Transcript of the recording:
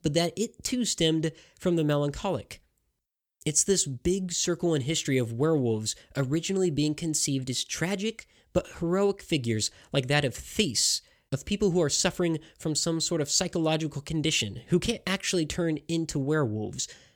but that it too stemmed from the melancholic. It's this big circle in history of werewolves originally being conceived as tragic but heroic figures, like that of this, of people who are suffering from some sort of psychological condition, who can't actually turn into werewolves.